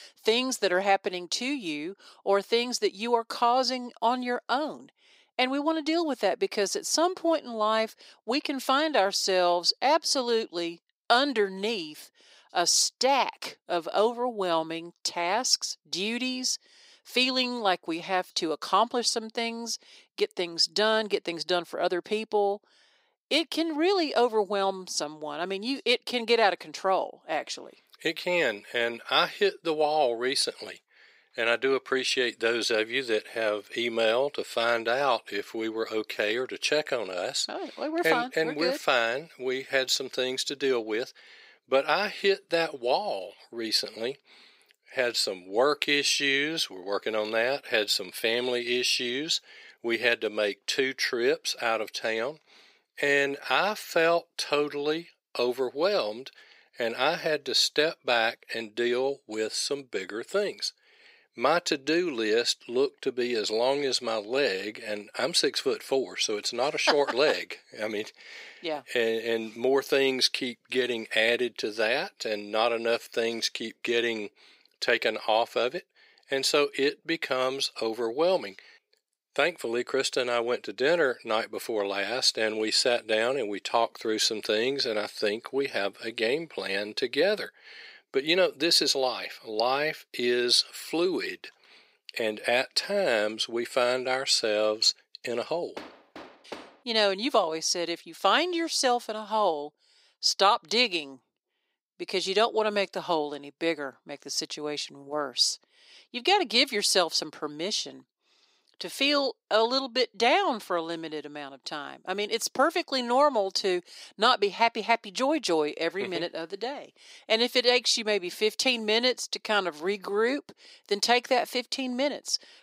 things that are happening to you or things that you are causing on your own. And we want to deal with that because at some point in life, we can find ourselves absolutely underneath a stack of overwhelming tasks, duties, feeling like we have to accomplish some things, get things done, get things done for other people, it can really overwhelm someone. I mean, you it can get out of control actually. It can, and I hit the wall recently. And I do appreciate those of you that have emailed to find out if we were okay or to check on us. Oh, well, we're and we're fine. And we're, we're good. fine. We had some things to deal with, but I hit that wall recently. Had some work issues. We're working on that. Had some family issues. We had to make two trips out of town. And I felt totally overwhelmed. And I had to step back and deal with some bigger things. My to do list looked to be as long as my leg. And I'm six foot four. So it's not a short leg. I mean, yeah. And, and more things keep getting added to that. And not enough things keep getting. Taken off of it. And so it becomes overwhelming. Thankfully, Krista and I went to dinner night before last and we sat down and we talked through some things. And I think we have a game plan together. But you know, this is life. Life is fluid. And at times we find ourselves in a hole. You know, and you've always said if you find yourself in a hole, stop digging. Because you don't want to make the hole any bigger, make the situation worse. You've got to give yourself some permission to feel a little bit down for a limited amount of time. I mean, it's perfectly normal to not be happy, happy, joy, joy every mm-hmm. minute of the day. And if it takes you maybe 15 minutes to kind of regroup, then take that 15 minutes.